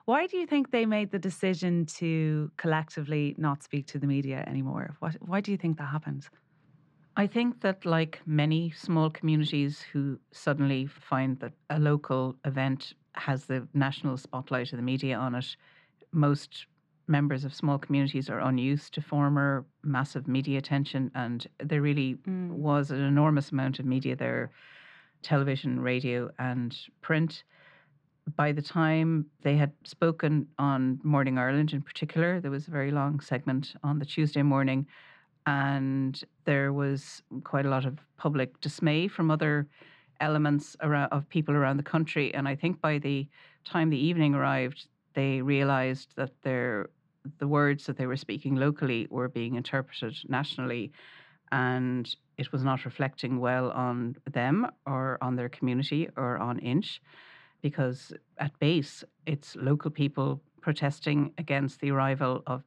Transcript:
Why do you think they made the decision to collectively not speak to the media anymore? What, why do you think that happened? I think that, like many small communities who suddenly find that a local event has the national spotlight of the media on it, most members of small communities are unused to former massive media attention and there really mm. was an enormous amount of media there television radio and print by the time they had spoken on morning ireland in particular there was a very long segment on the tuesday morning and there was quite a lot of public dismay from other elements of people around the country and i think by the time the evening arrived they realized that their the words that they were speaking locally were being interpreted nationally, and it was not reflecting well on them or on their community or on Inch because, at base, it's local people protesting against the arrival of